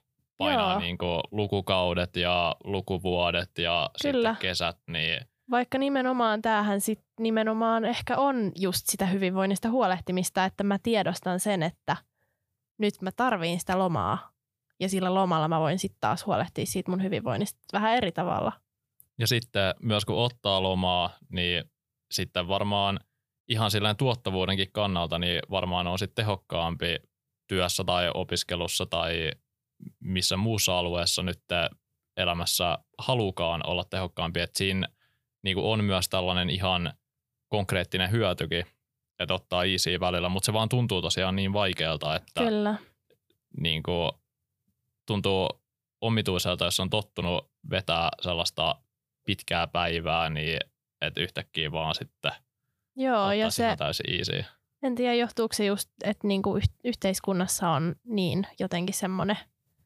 painaa niin kuin lukukaudet ja lukuvuodet ja Kyllä. sitten kesät. Niin... Vaikka nimenomaan tähän sitten nimenomaan ehkä on just sitä hyvinvoinnista huolehtimista, että mä tiedostan sen, että nyt mä tarviin sitä lomaa. Ja sillä lomalla mä voin sitten taas huolehtia siitä mun hyvinvoinnista vähän eri tavalla. Ja sitten myös kun ottaa lomaa, niin sitten varmaan ihan tuottavuudenkin kannalta niin varmaan on sit tehokkaampi työssä tai opiskelussa tai missä muussa alueessa nyt elämässä halukaan olla tehokkaampi. Et siinä niin on myös tällainen ihan konkreettinen hyötykin, että ottaa easyä välillä, mutta se vaan tuntuu tosiaan niin vaikealta, että Kyllä. Niin tuntuu omituiselta, jos on tottunut vetää sellaista pitkää päivää, niin että yhtäkkiä vaan sitten Joo, Atta ja se... Easy. En tiedä, johtuuko se just, että niin kuin yhteiskunnassa on niin jotenkin